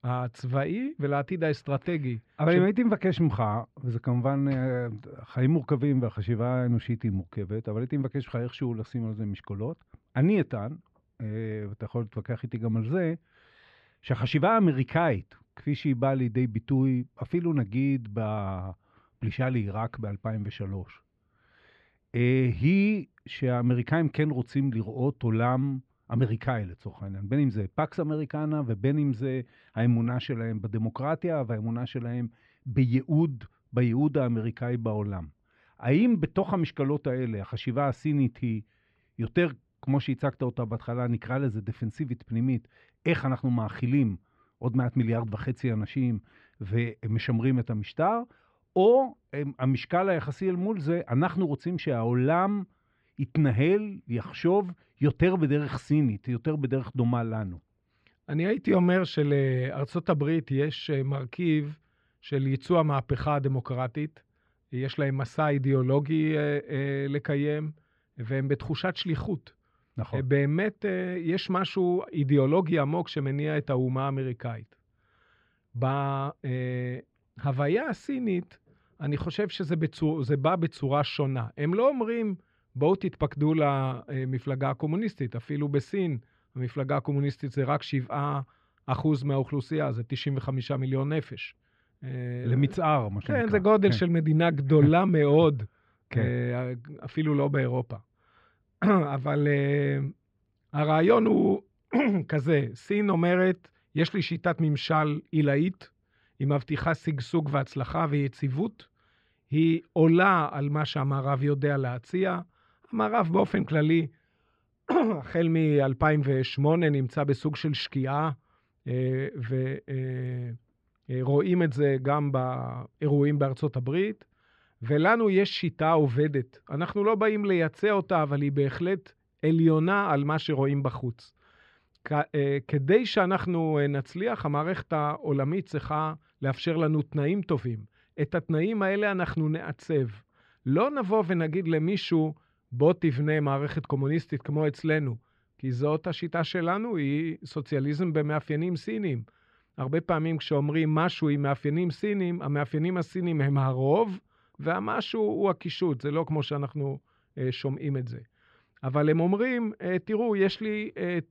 הצבאי ולעתיד האסטרטגי. אבל ש... אם הייתי מבקש ממך, וזה כמובן חיים מורכבים והחשיבה האנושית היא מורכבת, אבל הייתי מבקש ממך איכשהו לשים על זה משקולות, אני אטען, ואתה יכול להתווכח איתי גם על זה, שהחשיבה האמריקאית, כפי שהיא באה לידי ביטוי אפילו נגיד בפלישה לעיראק ב-2003, היא שהאמריקאים כן רוצים לראות עולם... אמריקאי לצורך העניין, בין אם זה פאקס אמריקנה ובין אם זה האמונה שלהם בדמוקרטיה והאמונה שלהם בייעוד, בייעוד האמריקאי בעולם. האם בתוך המשקלות האלה החשיבה הסינית היא יותר, כמו שהצגת אותה בהתחלה, נקרא לזה דפנסיבית פנימית, איך אנחנו מאכילים עוד מעט מיליארד וחצי אנשים ומשמרים את המשטר, או המשקל היחסי אל מול זה, אנחנו רוצים שהעולם... יתנהל, יחשוב, יותר בדרך סינית, יותר בדרך דומה לנו. אני הייתי אומר שלארצות הברית יש מרכיב של ייצוא המהפכה הדמוקרטית, יש להם מסע אידיאולוגי לקיים, והם בתחושת שליחות. נכון. באמת, יש משהו אידיאולוגי עמוק שמניע את האומה האמריקאית. בהוויה הסינית, אני חושב שזה בצורה, בא בצורה שונה. הם לא אומרים... בואו תתפקדו למפלגה הקומוניסטית, אפילו בסין, המפלגה הקומוניסטית זה רק 7% אחוז מהאוכלוסייה, זה 95 מיליון נפש. למצער, מה שנקרא. כן, זה גודל של מדינה גדולה מאוד, אפילו לא באירופה. אבל הרעיון הוא כזה, סין אומרת, יש לי שיטת ממשל עילאית, היא מבטיחה שגשוג והצלחה ויציבות, היא עולה על מה שהמערב יודע להציע, מערב באופן כללי, החל מ-2008, נמצא בסוג של שקיעה, אה, ורואים אה, את זה גם באירועים בארצות הברית. ולנו יש שיטה עובדת. אנחנו לא באים לייצא אותה, אבל היא בהחלט עליונה על מה שרואים בחוץ. כ- אה, כדי שאנחנו נצליח, המערכת העולמית צריכה לאפשר לנו תנאים טובים. את התנאים האלה אנחנו נעצב. לא נבוא ונגיד למישהו, בוא תבנה מערכת קומוניסטית כמו אצלנו, כי זאת השיטה שלנו, היא סוציאליזם במאפיינים סינים. הרבה פעמים כשאומרים משהו עם מאפיינים סינים, המאפיינים הסינים הם הרוב, והמשהו הוא הקישוט, זה לא כמו שאנחנו uh, שומעים את זה. אבל הם אומרים, uh, תראו, יש לי uh,